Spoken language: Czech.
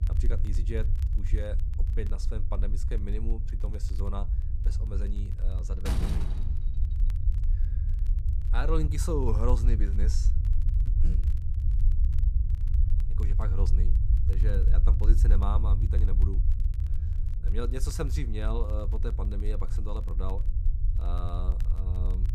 například EasyJet už je opět na svém pandemickém minimu, přitom je sezóna bez omezení za dveřmi. Aerolinky jsou hrozný biznis, jakože fakt hrozný, takže já tam pozici nemám a vítání nebudu. Něco jsem dřív měl po té pandemii a pak jsem to ale prodal. Uh,